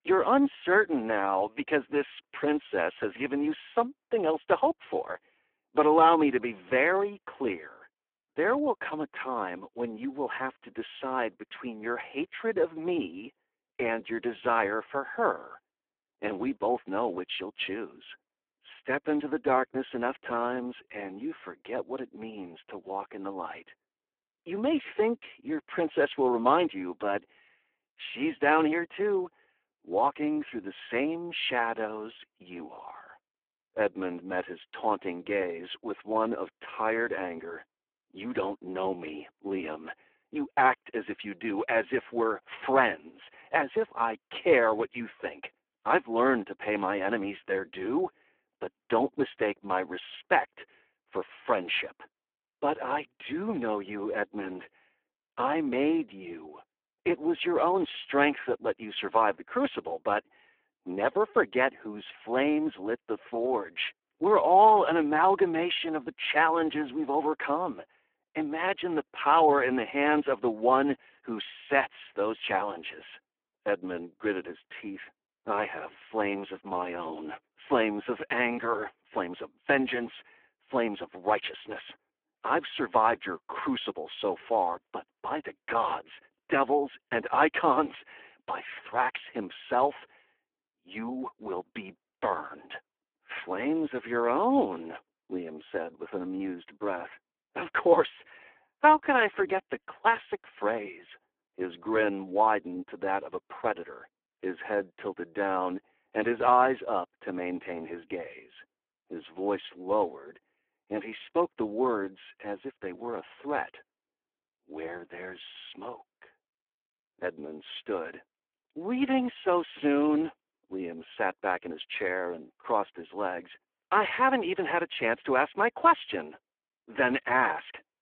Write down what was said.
You're uncertain now because this princess has given you something else to hope for. But allow me to be very clear. There will come a time when you will have to decide between your hatred of me and your desire for her. And we both know which you'll choose. Step into the darkness enough times and you forget what it means to walk in the light. You may think your princess will remind you, but she's down here too. Walking through the same shadows you are. Edmund met his taunting gaze with one of tired anger. You don't know me, Liam. You act as if you do, as if we're friends, as if I care what you think. I've learned to pay my enemies their due, but don't mistake my respect for friendship. But I do know you, Edmund. I made you. It was your own strength that let you survive the crucible, but never forget whose flames lit the forge. We're all an amalgamation of the challenges we've overcome. Imagine the power in the hands of the one who sets those challenges. Edmund gritted his teeth. I have flames of my own flames of anger, flames of vengeance, flames of righteousness. I've survived your crucible so far, but by the gods, Devils and icons, by Thrax himself, you will be burned. Flames of your own, Liam said with an amused breath. Of course. How can I forget the classic phrase? His grin widened to that of a predator, his head tilted down and his eyes up to maintain his gaze. His voice lowered, and he spoke the words as if they were a threat. Where there's smoke. Edmund stood. Leaving so soon? Liam sat back in his chair and crossed his legs. I haven't even had a chance to ask my question. Then ask,